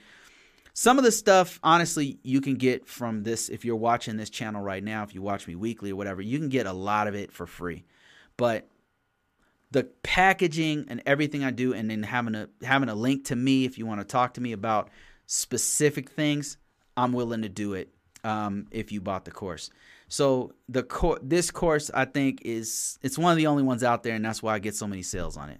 Some of the stuff, honestly, you can get from this. If you're watching this channel right now, if you watch me weekly or whatever, you can get a lot of it for free. But the packaging and everything I do, and then having a having a link to me if you want to talk to me about specific things, I'm willing to do it um, if you bought the course. So the cor- this course I think is it's one of the only ones out there, and that's why I get so many sales on it.